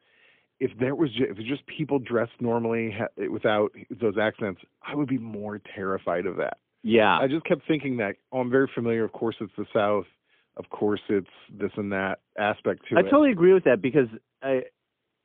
If there was, j- if it was just people dressed normally ha- without those accents, I would be more terrified of that. Yeah. Um, I just kept thinking that. Oh, I'm very familiar. Of course, it's the South. Of course, it's this and that aspect too. I it. totally agree with that because I,